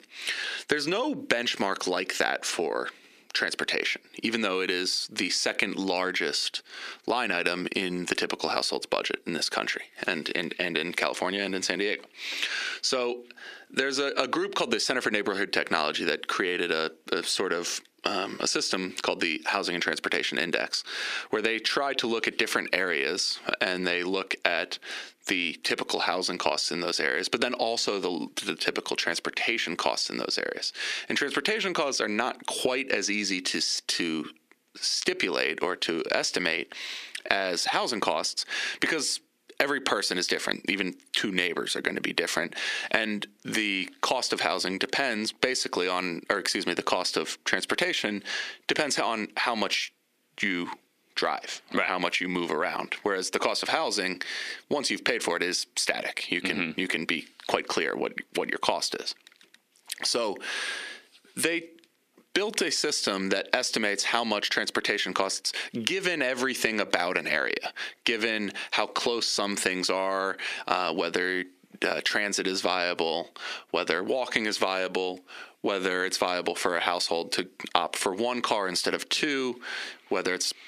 there's no benchmark like that for transportation, even though it is the second largest line item in the typical household's budget in this country and in and, and in California and in San Diego. So there's a, a group called the Center for Neighborhood Technology that created a, a sort of um, a system called the Housing and Transportation Index, where they try to look at different areas and they look at the typical housing costs in those areas, but then also the, the typical transportation costs in those areas. And transportation costs are not quite as easy to, to stipulate or to estimate as housing costs because every person is different. Even two neighbors are going to be different. And the cost of housing depends basically on, or excuse me, the cost of transportation depends on how much you drive, right. or how much you move around. Whereas the cost of housing, once you've paid for it is static you can mm-hmm. you can be quite clear what what your cost is so they built a system that estimates how much transportation costs given everything about an area given how close some things are uh, whether uh, transit is viable whether walking is viable whether it's viable for a household to opt for one car instead of two whether it's